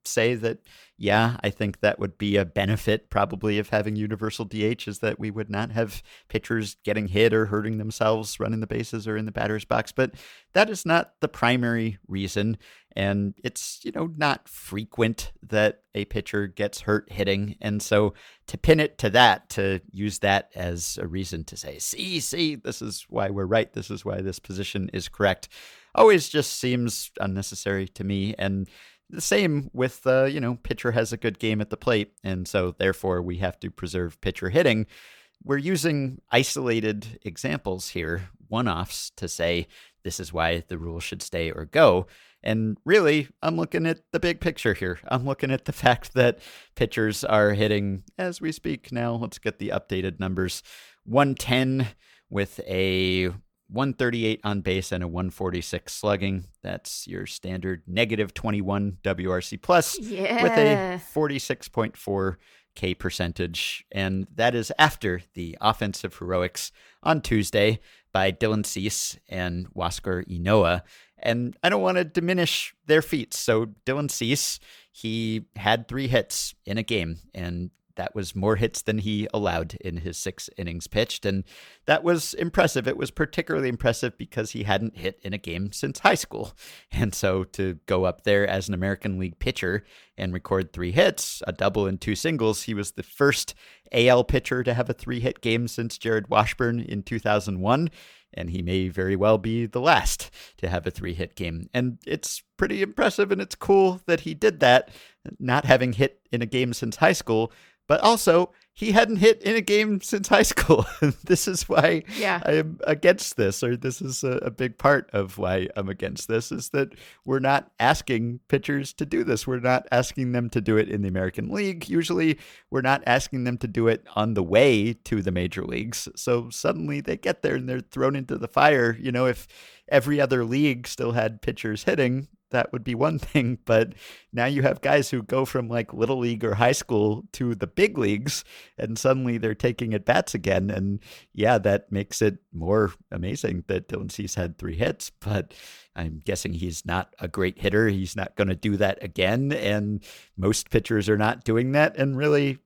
say that, yeah, I think that would be a benefit probably of having universal DH is that we would not have pitchers getting hit or hurting themselves running the bases or in the batter's box. But that is not the primary reason. And it's, you know, not frequent that a pitcher gets hurt hitting. And so to pin it to that, to use that as a reason to say, see, see, this is why we're right. This is is why this position is correct always just seems unnecessary to me and the same with uh, you know pitcher has a good game at the plate and so therefore we have to preserve pitcher hitting. We're using isolated examples here, one offs to say this is why the rule should stay or go. And really, I'm looking at the big picture here. I'm looking at the fact that pitchers are hitting as we speak now let's get the updated numbers 110 with a... 138 on base and a 146 slugging. That's your standard negative 21 WRC plus yeah. with a 46.4 K percentage. And that is after the offensive heroics on Tuesday by Dylan Cease and Wasker Enoa. And I don't want to diminish their feats. So, Dylan Cease, he had three hits in a game and that was more hits than he allowed in his six innings pitched. And that was impressive. It was particularly impressive because he hadn't hit in a game since high school. And so to go up there as an American League pitcher and record three hits, a double and two singles, he was the first AL pitcher to have a three hit game since Jared Washburn in 2001. And he may very well be the last to have a three hit game. And it's pretty impressive and it's cool that he did that, not having hit in a game since high school. But also He hadn't hit in a game since high school. This is why I am against this, or this is a, a big part of why I'm against this is that we're not asking pitchers to do this. We're not asking them to do it in the American League. Usually, we're not asking them to do it on the way to the major leagues. So, suddenly they get there and they're thrown into the fire. You know, if every other league still had pitchers hitting, that would be one thing. But now you have guys who go from like little league or high school to the big leagues and suddenly they're taking it bats again and yeah that makes it more amazing that Dylan C's had three hits but i'm guessing he's not a great hitter he's not going to do that again and most pitchers are not doing that and really